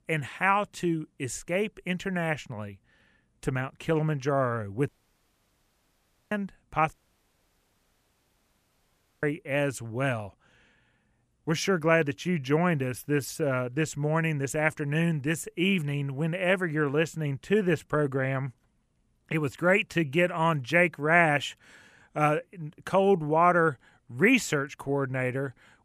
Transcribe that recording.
and how to escape internationally to Mount Kilimanjaro with and possibly safari as well. We're sure glad that you joined us this uh, this morning, this afternoon, this evening. Whenever you're listening to this program, it was great to get on Jake Rash, uh, Cold Water Research Coordinator.